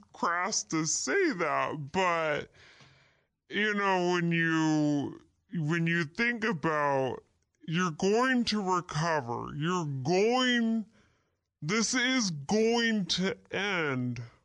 crass to say that but you know when you when you think about you're going to recover you're going this is going to end